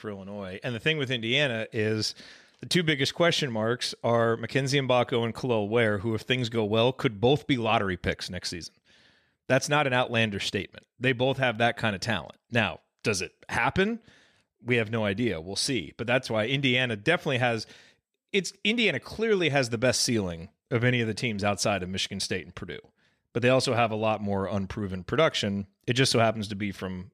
Illinois. And the thing with Indiana is the two biggest question marks are Mackenzie and Baco and Khalil Ware, who if things go well, could both be lottery picks next season. That's not an outlandish statement. They both have that kind of talent. Now, does it happen? We have no idea. We'll see. But that's why Indiana definitely has it's Indiana clearly has the best ceiling of any of the teams outside of Michigan State and Purdue. But they also have a lot more unproven production. It just so happens to be from